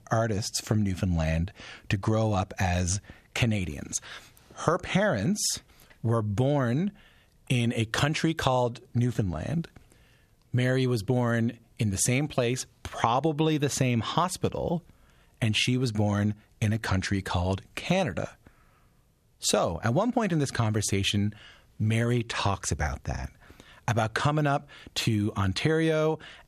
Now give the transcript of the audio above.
artists from Newfoundland to grow up as Canadians. Her parents were born in a country called Newfoundland. Mary was born in the same place, probably the same hospital, and she was born in a country called Canada. So at one point in this conversation, Mary talks about that about coming up to Ontario